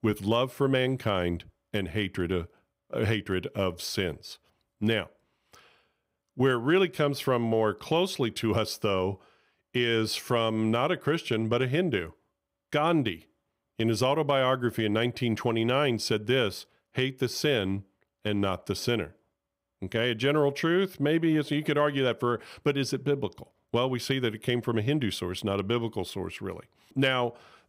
with love for mankind and hatred of, uh, hatred of sins. now, where it really comes from more closely to us, though, is from not a christian but a hindu. gandhi, in his autobiography in 1929, said this, hate the sin and not the sinner okay a general truth maybe so you could argue that for but is it biblical well we see that it came from a hindu source not a biblical source really now